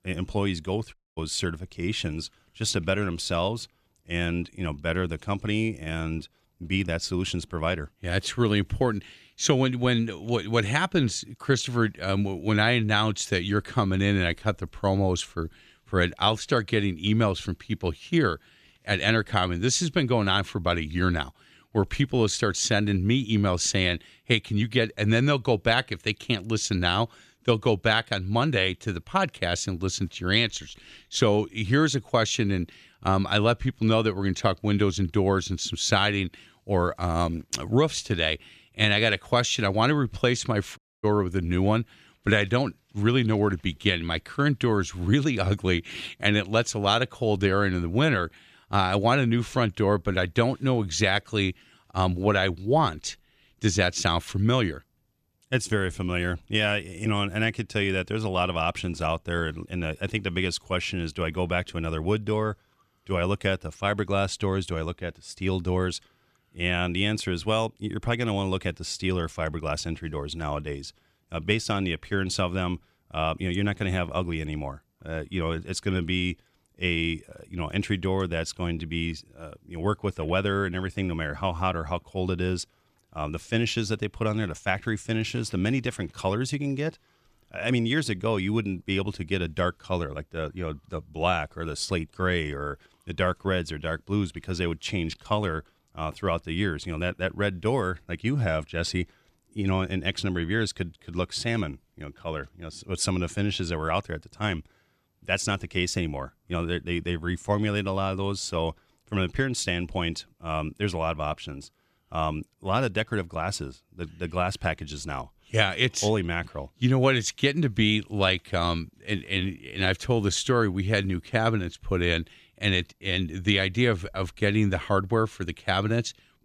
employees go through those certifications just to better themselves and you know better the company and. Be that solutions provider. Yeah, it's really important. So when when what, what happens, Christopher, um, when I announce that you're coming in and I cut the promos for for it, I'll start getting emails from people here at Entercom, and this has been going on for about a year now, where people will start sending me emails saying, "Hey, can you get?" And then they'll go back if they can't listen now, they'll go back on Monday to the podcast and listen to your answers. So here's a question, and um, I let people know that we're going to talk windows and doors and some siding. Or um, roofs today, and I got a question. I want to replace my front door with a new one, but I don't really know where to begin. My current door is really ugly, and it lets a lot of cold air in in the winter. Uh, I want a new front door, but I don't know exactly um, what I want. Does that sound familiar? It's very familiar. Yeah, you know, and I could tell you that there's a lot of options out there, and, and I think the biggest question is: Do I go back to another wood door? Do I look at the fiberglass doors? Do I look at the steel doors? And the answer is well, you're probably going to want to look at the steel or fiberglass entry doors nowadays. Uh, based on the appearance of them, uh, you know, you're not going to have ugly anymore. Uh, you know, it's going to be an you know, entry door that's going to be uh, you know, work with the weather and everything, no matter how hot or how cold it is. Um, the finishes that they put on there, the factory finishes, the many different colors you can get. I mean, years ago, you wouldn't be able to get a dark color like the, you know, the black or the slate gray or the dark reds or dark blues because they would change color. Uh, throughout the years, you know that, that red door, like you have, Jesse, you know, in X number of years could, could look salmon, you know, color. You know, with some of the finishes that were out there at the time, that's not the case anymore. You know, they they, they reformulated a lot of those. So from an appearance standpoint, um, there's a lot of options. Um, a lot of decorative glasses, the, the glass packages now. Yeah, it's holy mackerel. You know what? It's getting to be like, um, and and and I've told the story. We had new cabinets put in. And, it, and the idea of, of getting the hardware for the cabinets